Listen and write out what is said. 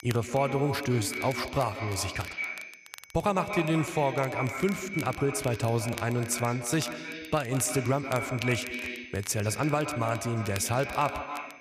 Ihre Forderung stößt auf Sprachlosigkeit. Pocher machte den Vorgang am 5. April 2021 bei Instagram öffentlich. Metzelders Anwalt mahnte ihn deshalb ab.